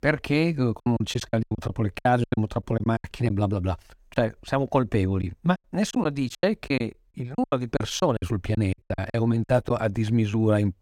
perché non ci scaldiamo troppo le case, siamo troppo le macchine, bla bla bla, cioè siamo colpevoli. Ma nessuno dice che il numero di persone sul pianeta è aumentato a dismisura in